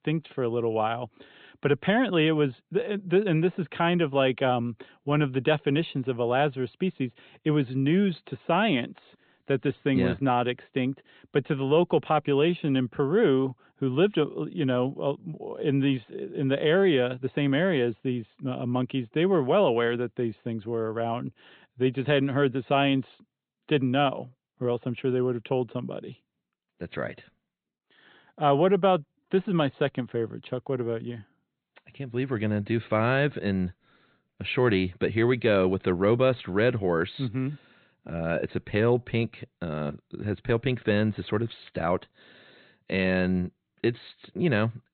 for a little while but apparently it was and this is kind of like um, one of the definitions of a lazarus species it was news to science that this thing yeah. was not extinct but to the local population in peru who lived you know in these in the area the same areas these monkeys they were well aware that these things were around they just hadn't heard the science didn't know or else i'm sure they would have told somebody that's right uh, what about this is my second favorite chuck what about you I can't believe we're going to do five in a shorty. But here we go with the robust red horse. Mm-hmm. Uh, it's a pale pink, uh, has pale pink fins. It's sort of stout. And it's, you know,